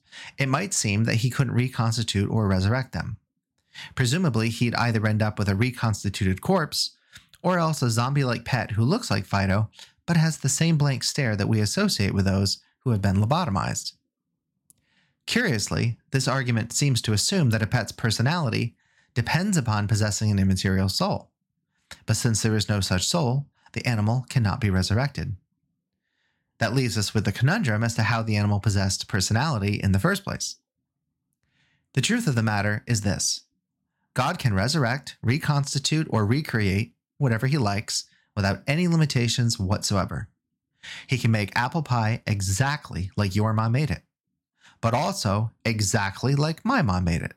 it might seem that he couldn't reconstitute or resurrect them. Presumably, he'd either end up with a reconstituted corpse, or else a zombie like pet who looks like Fido, but has the same blank stare that we associate with those who have been lobotomized. Curiously, this argument seems to assume that a pet's personality depends upon possessing an immaterial soul. But since there is no such soul, the animal cannot be resurrected. That leaves us with the conundrum as to how the animal possessed personality in the first place. The truth of the matter is this God can resurrect, reconstitute, or recreate whatever He likes without any limitations whatsoever. He can make apple pie exactly like your mom made it, but also exactly like my mom made it.